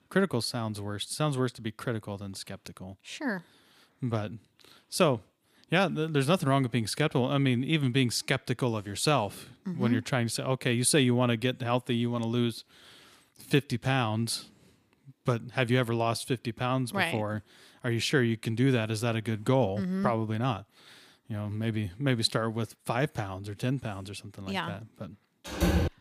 critical sounds worse. It sounds worse to be critical than skeptical. Sure. But so, yeah, th- there's nothing wrong with being skeptical. I mean, even being skeptical of yourself mm-hmm. when you're trying to say, okay, you say you want to get healthy, you want to lose 50 pounds. But have you ever lost fifty pounds before? Right. Are you sure you can do that? Is that a good goal? Mm-hmm. Probably not. You know, maybe maybe start with five pounds or ten pounds or something like yeah. that. But